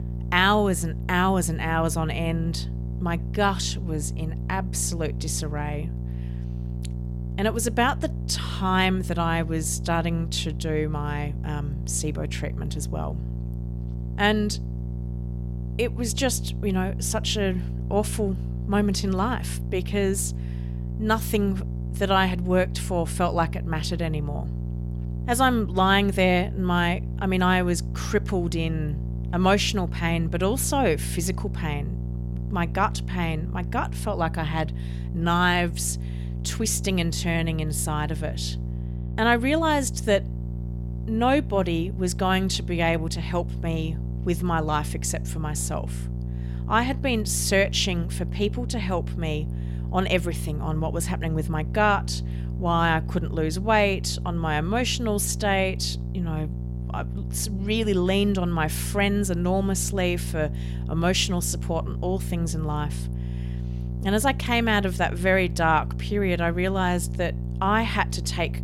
hours and hours and hours on end. My gut was in absolute disarray. And it was about the time that I was starting to do my um, SIBO treatment as well. And it was just you know such an awful moment in life because nothing that i had worked for felt like it mattered anymore as i'm lying there and my i mean i was crippled in emotional pain but also physical pain my gut pain my gut felt like i had knives twisting and turning inside of it and i realized that nobody was going to be able to help me with my life, except for myself. I had been searching for people to help me on everything on what was happening with my gut, why I couldn't lose weight, on my emotional state. You know, I really leaned on my friends enormously for emotional support and all things in life. And as I came out of that very dark period, I realized that. I had to take